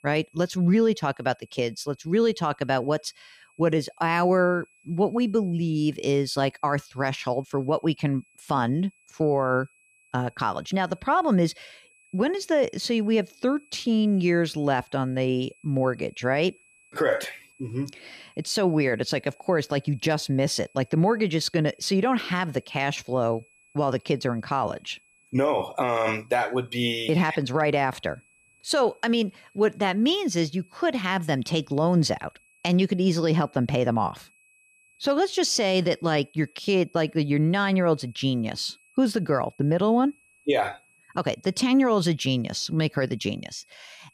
Right? Let's really talk about the kids. Let's really talk about what's, what is our, what we believe is like our threshold for what we can fund for uh, college. Now, the problem is when is the, so we have 13 years left on the mortgage, right? Correct. Mm-hmm. It's so weird, it's like, of course, like you just miss it, like the mortgage is gonna so you don't have the cash flow while the kids are in college no, um, that would be it happens right after, so I mean, what that means is you could have them take loans out and you could easily help them pay them off, so let's just say that like your kid like your nine year old's a genius, who's the girl, the middle one yeah, okay the ten year old's a genius' we'll make her the genius,